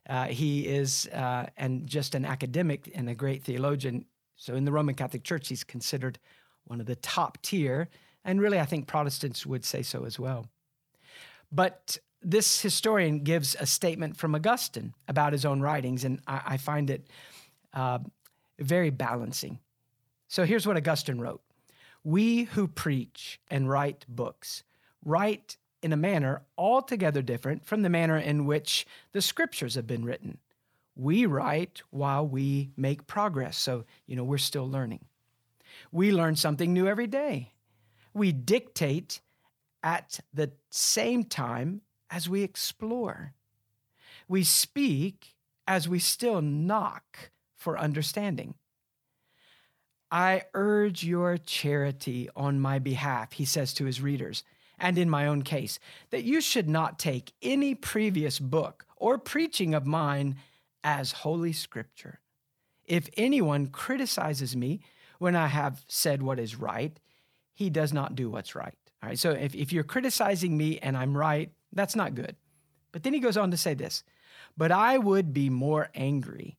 uh, he is uh, and just an academic and a great theologian so in the roman catholic church he's considered one of the top tier and really i think protestants would say so as well but this historian gives a statement from augustine about his own writings and i, I find it uh, very balancing so here's what augustine wrote we who preach and write books write in a manner altogether different from the manner in which the scriptures have been written. We write while we make progress, so, you know, we're still learning. We learn something new every day. We dictate at the same time as we explore. We speak as we still knock for understanding. I urge your charity on my behalf, he says to his readers, and in my own case, that you should not take any previous book or preaching of mine as Holy Scripture. If anyone criticizes me when I have said what is right, he does not do what's right. All right, so if, if you're criticizing me and I'm right, that's not good. But then he goes on to say this But I would be more angry